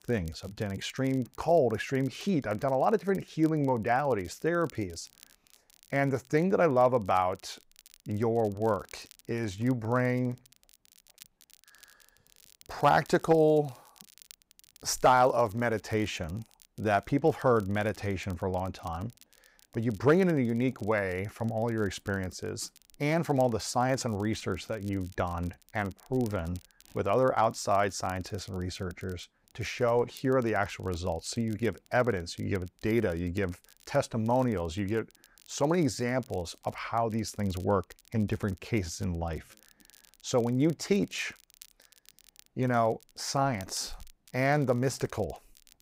things, I've done extreme cold, extreme heat, I've done a lot of different healing modalities, therapies. And the thing that I love about your work is you bring practical style of meditation that people have heard meditation for a long time but you bring it in a unique way from all your experiences and from all the science and research that you've done and proven with other outside scientists and researchers to show here are the actual results so you give evidence you give data you give testimonials you get so many examples of how these things work in different cases in life so when you teach you know science and the mystical